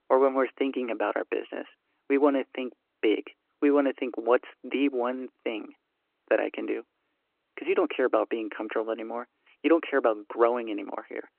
or when we're thinking about our business. We want to think big. We want to think, what's the one thing that I can do? Because you don't care about being comfortable anymore. You don't care about growing anymore here.